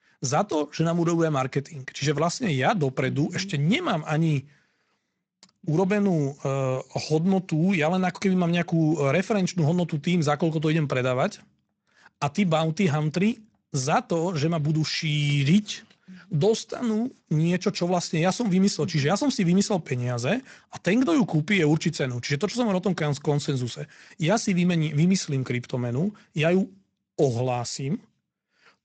za to, že nám urobia marketing. Čiže vlastne ja dopredu ešte nemám ani urobenú e, hodnotu, ja len ako keby mám nejakú referenčnú hodnotu tým, za koľko to idem predávať a tí bounty huntery za to, že ma budú šíriť, dostanú niečo, čo vlastne ja som vymyslel. Čiže ja som si vymyslel peniaze a ten, kto ju kúpi, je určite cenu. Čiže to, čo som hovoril o tom konsenzuse, ja si vymyslím kryptomenu, ja ju ohlásim.